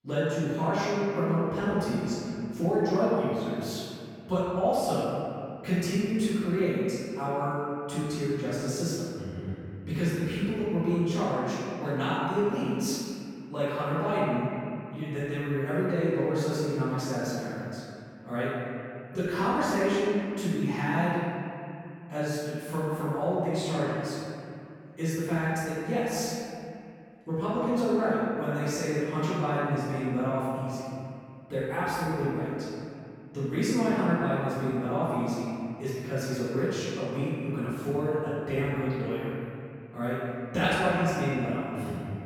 led to harsher criminal penalties for drug users, but also. Continued to create our two-tiered justice system. Mm-hmm. Because the people that were being charged were not the elites like Hunter Biden. They were your everyday lower socioeconomic status Americans. All right. The conversation to be had as from from all of these charges is the fact that yes, Republicans are right when they say that Hunter Biden is being let off easy. They're absolutely right the reason why hunter biden is being let off easy is because he's a rich elite who can afford a damn good lawyer all right that's why he's being let off